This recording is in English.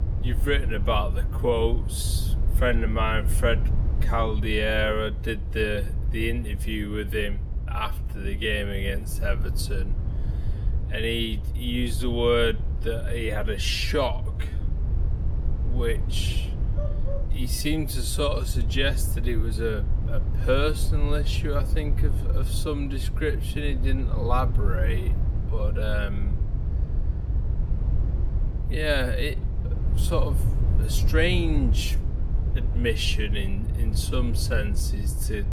You've written about the quotes. A friend of mine, Fred Caldera, did the, the interview with him after the game against Everton. And he, he used the word that he had a shock, which he seemed to sort of suggest that it was a, a personal issue, I think, of, of some description. He didn't elaborate, but, um, yeah, it, sort of a strange admission in, in some senses to,